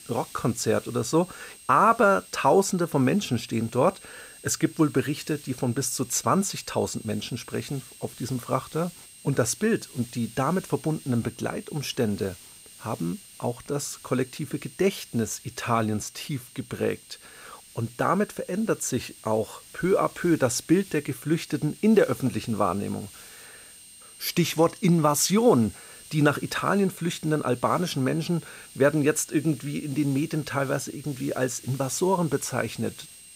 Rockkonzert oder so. Aber Tausende von Menschen stehen dort. Es gibt wohl Berichte, die von bis zu 20.000 Menschen sprechen auf diesem Frachter. Und das Bild und die damit verbundenen Begleitumstände haben auch das kollektive Gedächtnis Italiens tief geprägt. Und damit verändert sich auch peu à peu das Bild der Geflüchteten in der öffentlichen Wahrnehmung. Stichwort Invasion. Die nach Italien flüchtenden albanischen Menschen werden jetzt irgendwie in den Medien teilweise irgendwie als Invasoren bezeichnet.